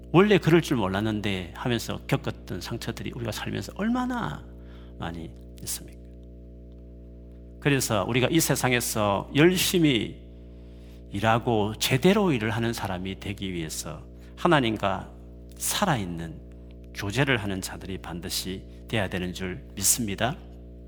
원래 그럴 줄 몰랐는데 하면서 겪었던 상처들이 우리가 살면서 얼마나 많이 있습니까? 그래서 우리가 이 세상에서 열심히 일하고 제대로 일을 하는 사람이 되기 위해서 하나님과 살아있는 교제를 하는 자들이 반드시 되어야 되는 줄 믿습니다.